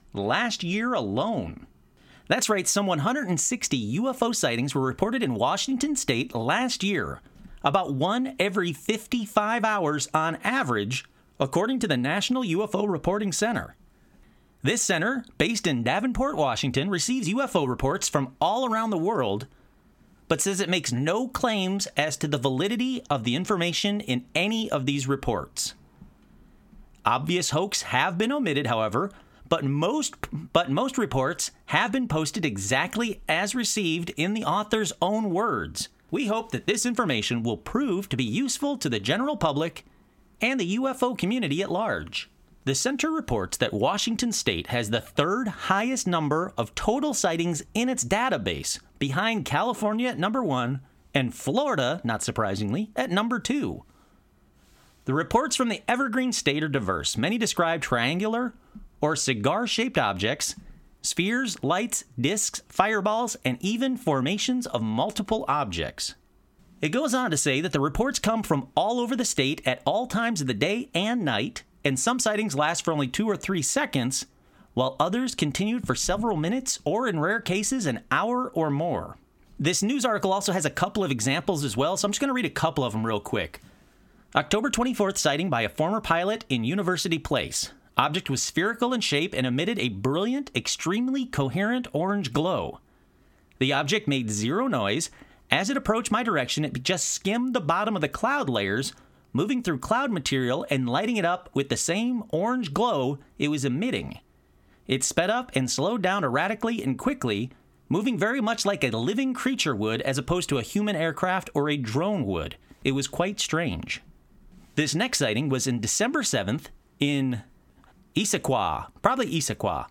last year alone that's right some 160 ufo sightings were reported in washington state last year about one every 55 hours on average according to the national ufo reporting center this center based in davenport washington receives ufo reports from all around the world but says it makes no claims as to the validity of the information in any of these reports obvious hoax have been omitted however but most but most reports have been posted exactly as received in the author's own words. We hope that this information will prove to be useful to the general public and the UFO community at large. The center reports that Washington State has the third highest number of total sightings in its database, behind California at number one and Florida, not surprisingly, at number two. The reports from the Evergreen State are diverse. Many describe triangular, or cigar shaped objects, spheres, lights, disks, fireballs, and even formations of multiple objects. It goes on to say that the reports come from all over the state at all times of the day and night, and some sightings last for only two or three seconds, while others continued for several minutes or, in rare cases, an hour or more. This news article also has a couple of examples as well, so I'm just going to read a couple of them real quick. October 24th sighting by a former pilot in University Place. Object was spherical in shape and emitted a brilliant extremely coherent orange glow. The object made zero noise as it approached my direction it just skimmed the bottom of the cloud layers moving through cloud material and lighting it up with the same orange glow it was emitting. It sped up and slowed down erratically and quickly moving very much like a living creature would as opposed to a human aircraft or a drone would. It was quite strange. This next sighting was in December 7th in Issaquah, probably Issaquah.